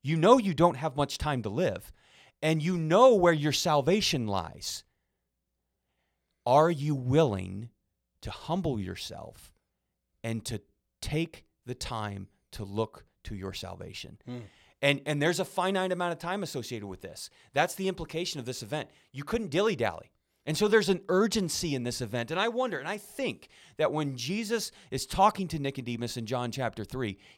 You know you don't have much time to live, and you know where your salvation lies." are you willing to humble yourself and to take the time to look to your salvation mm. and and there's a finite amount of time associated with this that's the implication of this event you couldn't dilly-dally and so there's an urgency in this event. And I wonder, and I think that when Jesus is talking to Nicodemus in John chapter three,